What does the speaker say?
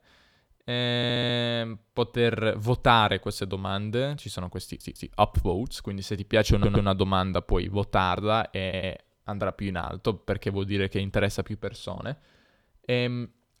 poter votare queste domande ci sono questi upvotes quindi se ti piace una domanda puoi votarla e andrà più in alto perché vuol dire che interessa più persone e